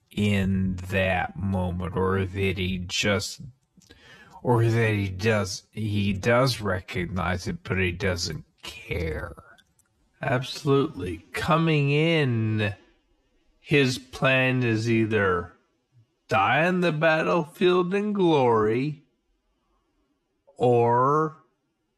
in that moment, or that he just or that he does he does recognize it, but he doesn't care. Absolutely. Coming in, his plan is either die on the battlefield in glory, or